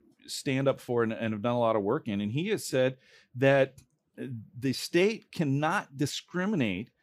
stand up for and, and have done a lot of work in. And he has said that the state cannot discriminate